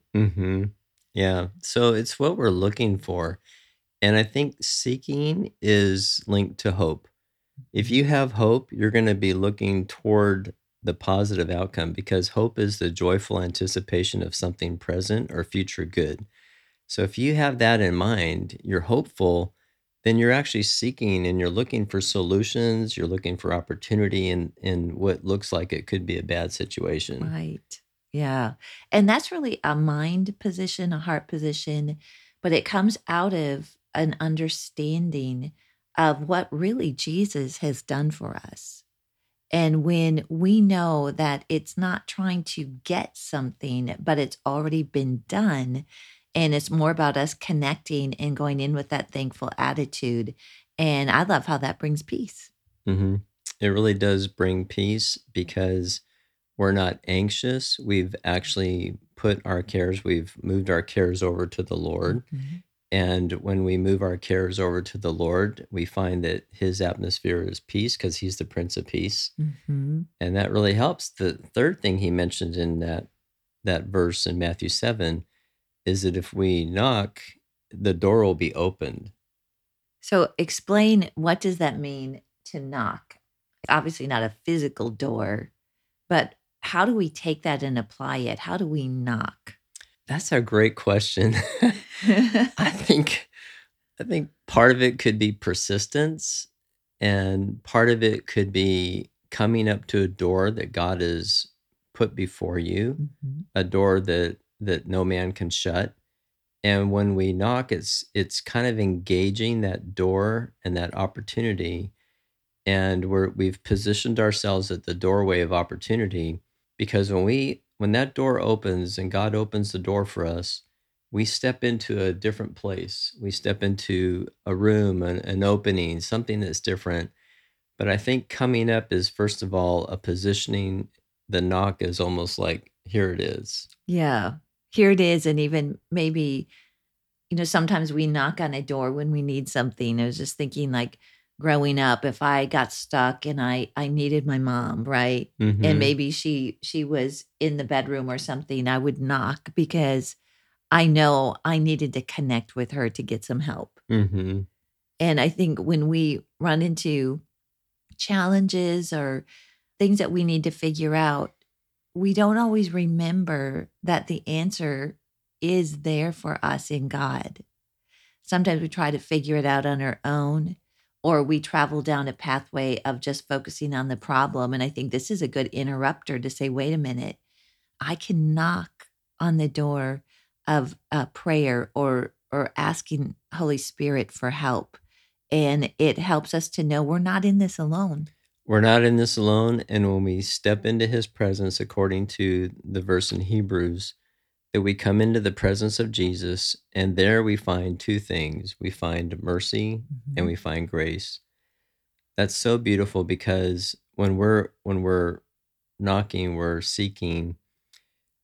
Mm-hmm. Yeah. So it's what we're looking for, and I think seeking is linked to hope. If you have hope, you're going to be looking toward. The positive outcome because hope is the joyful anticipation of something present or future good. So, if you have that in mind, you're hopeful, then you're actually seeking and you're looking for solutions. You're looking for opportunity in, in what looks like it could be a bad situation. Right. Yeah. And that's really a mind position, a heart position, but it comes out of an understanding of what really Jesus has done for us. And when we know that it's not trying to get something, but it's already been done, and it's more about us connecting and going in with that thankful attitude. And I love how that brings peace. Mm-hmm. It really does bring peace because we're not anxious. We've actually put our cares, we've moved our cares over to the Lord. Mm-hmm and when we move our cares over to the lord we find that his atmosphere is peace because he's the prince of peace mm-hmm. and that really helps the third thing he mentioned in that, that verse in matthew 7 is that if we knock the door will be opened. so explain what does that mean to knock it's obviously not a physical door but how do we take that and apply it how do we knock. That's a great question. I think I think part of it could be persistence and part of it could be coming up to a door that God has put before you, mm-hmm. a door that that no man can shut. And when we knock, it's it's kind of engaging that door and that opportunity and we we've positioned ourselves at the doorway of opportunity because when we when that door opens and God opens the door for us, we step into a different place. We step into a room, an, an opening, something that's different. But I think coming up is, first of all, a positioning. The knock is almost like, here it is. Yeah, here it is. And even maybe, you know, sometimes we knock on a door when we need something. I was just thinking, like, growing up if i got stuck and i i needed my mom right mm-hmm. and maybe she she was in the bedroom or something i would knock because i know i needed to connect with her to get some help mm-hmm. and i think when we run into challenges or things that we need to figure out we don't always remember that the answer is there for us in god sometimes we try to figure it out on our own or we travel down a pathway of just focusing on the problem, and I think this is a good interrupter to say, "Wait a minute! I can knock on the door of a prayer or or asking Holy Spirit for help, and it helps us to know we're not in this alone. We're not in this alone, and when we step into His presence, according to the verse in Hebrews." that we come into the presence of Jesus and there we find two things we find mercy mm-hmm. and we find grace that's so beautiful because when we're when we're knocking we're seeking